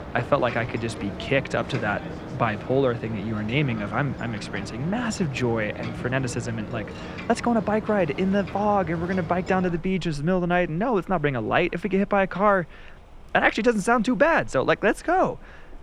I felt like I could just be kicked up to that bipolar thing that you were naming. Of I'm I'm experiencing massive joy and freneticism and like, let's go on a bike ride in the fog and we're gonna bike down to the beach in the middle of the night. And no, let's not bring a light if we get hit by a car. it actually doesn't sound too bad. So like, let's go